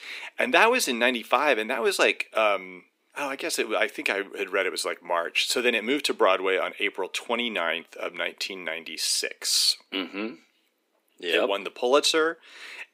and that was in 95, and that was like, um, oh, I guess, it, I think I had read it was like March, so then it moved to Broadway on April 29th of 1996, mm-hmm. yep. it won the Pulitzer,